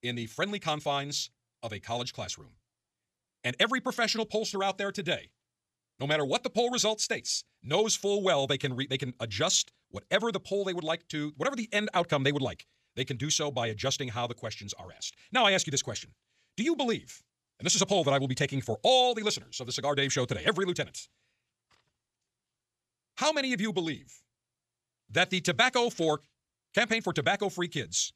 in the friendly confines of a college classroom and every professional pollster out there today no matter what the poll result states knows full well they can re- they can adjust whatever the poll they would like to whatever the end outcome they would like they can do so by adjusting how the questions are asked. Now I ask you this question: Do you believe, and this is a poll that I will be taking for all the listeners of the Cigar Dave Show today, every lieutenant? How many of you believe that the Tobacco for campaign for tobacco-free kids,